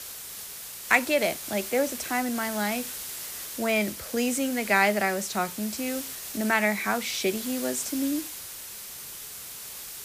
I get it. Like, there was a time in my life when pleasing the guy that I was talking to, no matter how shitty he was to me,